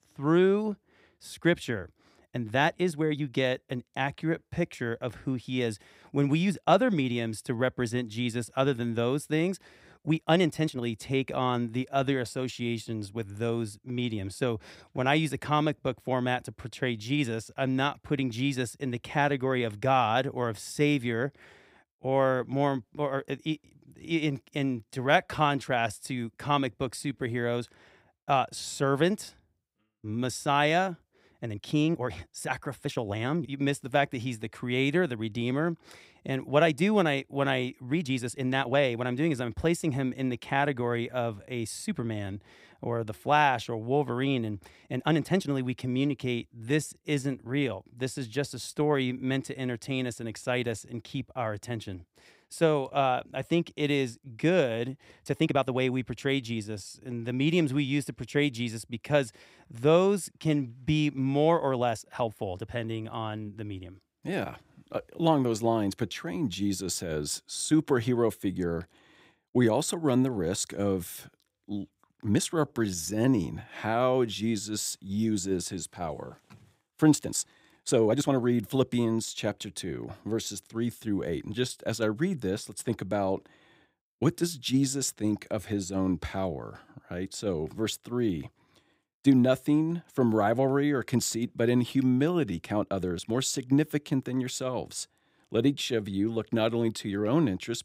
through scripture and that is where you get an accurate picture of who he is. When we use other mediums to represent Jesus other than those things, we unintentionally take on the other associations with those mediums. So when i use a comic book format to portray Jesus, i'm not putting Jesus in the category of god or of savior or more or in in direct contrast to comic book superheroes, uh, servant, messiah, and then king or sacrificial lamb. You miss the fact that he's the creator, the redeemer and what i do when i when i read jesus in that way what i'm doing is i'm placing him in the category of a superman or the flash or wolverine and and unintentionally we communicate this isn't real this is just a story meant to entertain us and excite us and keep our attention so uh, i think it is good to think about the way we portray jesus and the mediums we use to portray jesus because those can be more or less helpful depending on the medium yeah along those lines portraying jesus as superhero figure we also run the risk of misrepresenting how jesus uses his power for instance so i just want to read philippians chapter 2 verses 3 through 8 and just as i read this let's think about what does jesus think of his own power right so verse 3 do nothing from rivalry or conceit, but in humility count others more significant than yourselves. Let each of you look not only to your own interest,